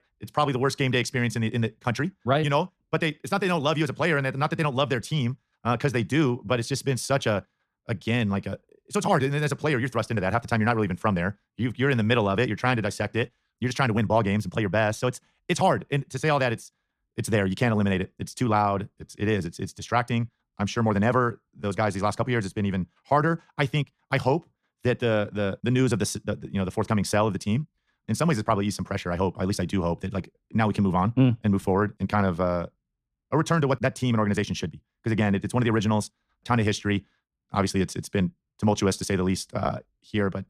It's probably the worst game day experience in the in the country, right? You know, but they it's not that they don't love you as a player and that, not that they don't love their team because uh, they do, but it's just been such a, again, like a so it's hard and as a player, you're thrust into that. Half the time you're not really even from there. You've, you're in the middle of it. You're trying to dissect it. You're just trying to win ball games and play your best. So it's it's hard. And to say all that, it's it's there. You can't eliminate it. It's too loud. It's it is. It's it's distracting. I'm sure more than ever, those guys these last couple of years, it's been even harder. I think. I hope that the the the news of the, the, the you know the forthcoming sell of the team, in some ways, has probably eased some pressure. I hope. Or at least I do hope that like. Now we can move on mm. and move forward and kind of uh, a return to what that team and organization should be. Because again, it, it's one of the originals, ton of history. Obviously, it's it's been tumultuous to say the least uh, here, but